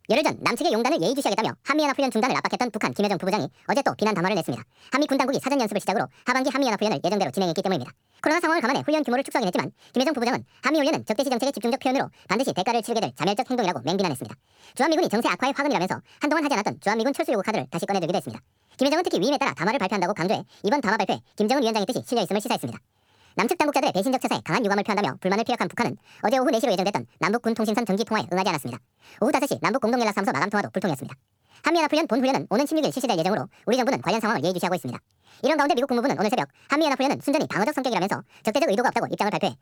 열흘 전 남측의 용단을 예의주시하겠다며 한미 연합 훈련 중단을 압박했던 북한 김여정 부부장이 어제 또 비난 담화를 냈습니다. 한미 군당국이 사전 연습을 시작으로 하반기 한미 연합 훈련을 예정대로 진행했기 때문입니다. 코로나 상황을 감안해 훈련 규모를 축소하긴 했지만 김혜정 부부장은 한미훈련은 적대시 정책의 집중적 표현으로 반드시 대가를 치르게 될 자멸적 행동이라고 맹비난했습니다. 주한미군이 정세 악화의 화근이라면서 한동안 하지 않았던 주한미군 철수 요구 카드를 다시 꺼내들기도 했습니다. 김혜정은 특히 위임에 따라 담화를 발표한다고 강조해 이번 담화 발표에 김정은 위원장의 뜻이 실려있음을 시사했습니다. 남측 당국자들의 배신적 처사에 강한 유감을 표한다며 불만을 피력한 북한은 어제 오후 4시로 예정됐던 남북군 통신선 전기 통화에 응하지 않았습니다. 오후 5시 남북공동연락사무소 마감 통화도 불통이었습니다. 한미연합훈련 본훈련은 오는 16일 실시될 예정으로 우리 정부는 관련 상황을 예의주시하고 있습니다. 이런 가운데 미국 국무부는 오늘 새벽 한미연합훈련은 순전히 방어적 성격이라면서 적대적 의도가 없다고 입장을 발표해